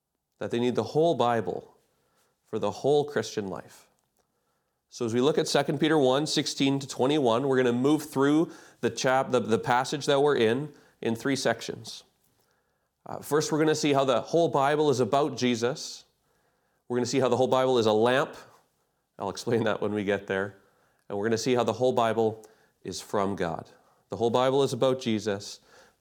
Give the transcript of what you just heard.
That they need the whole Bible for the whole Christian life. So as we look at 2 Peter 1, 16 to 21, we're going to move through the chap, the, the passage that we're in in three sections. Uh, first, we're going to see how the whole Bible is about Jesus. We're going to see how the whole Bible is a lamp. I'll explain that when we get there. And we're going to see how the whole Bible is from God. The whole Bible is about Jesus.